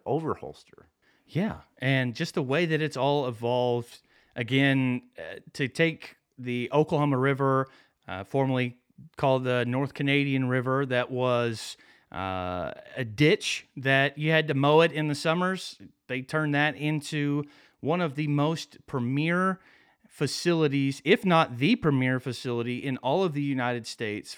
Overholster. Yeah, and just the way that it's all evolved again uh, to take the Oklahoma River, uh, formerly called the North Canadian River, that was uh, a ditch that you had to mow it in the summers. They turned that into one of the most premier facilities, if not the premier facility in all of the United States